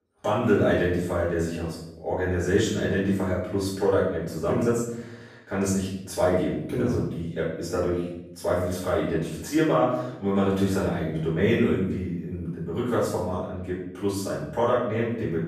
Bundle Identifier, der sich aus Organization Identifier plus Product Name zusammensetzt, genau. kann es nicht zwei geben. Genau. Also die App ist dadurch zweifelsfrei identifizierbar. Und wenn man natürlich seine eigene Domain irgendwie im, im Rückwärtsformat angibt, plus sein Product Name, dem,